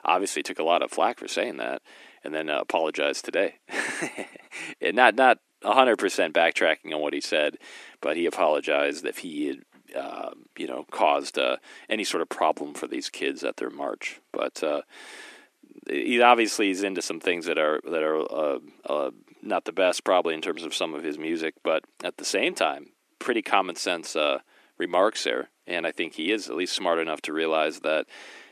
Obviously, took a lot of flack for saying that and then uh, apologized today. and not, not 100% backtracking on what he said, but he apologized if he had uh, you know, caused uh, any sort of problem for these kids at their march. But uh, he obviously is into some things that are, that are uh, uh, not the best, probably in terms of some of his music. But at the same time, Pretty common sense uh, remarks there, and I think he is at least smart enough to realize that